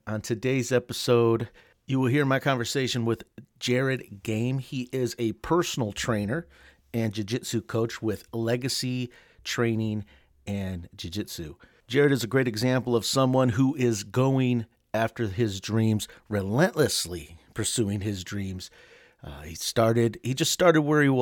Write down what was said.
On today's episode, you will hear my conversation with Jared Game. He is a personal trainer and jiu jitsu coach with Legacy Training and Jiu Jitsu. Jared is a great example of someone who is going after his dreams relentlessly. Pursuing his dreams, uh, he started. He just started where he